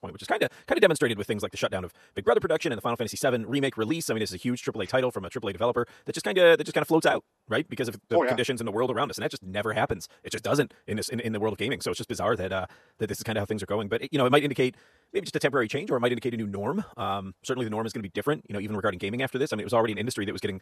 point, which is kind of kind of demonstrated with things like the shutdown of Big Brother production and the Final Fantasy VII remake release. I mean, this is a huge AAA title from a AAA developer that just kind of that just kind of floats out right because of the oh, yeah. conditions in the world around us and that just never happens it just doesn't in this in in the world of gaming so it's just bizarre that uh that this is kind of how things are going but it, you know it might indicate maybe just a temporary change or it might indicate a new norm um certainly the norm is going to be different you know even regarding gaming after this i mean it was already an industry that was getting